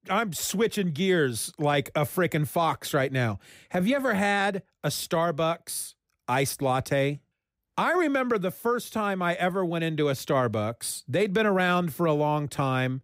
I'm, I'm switching gears like a freaking fox right now. Have you ever had a Starbucks iced latte? I remember the first time I ever went into a Starbucks, they'd been around for a long time.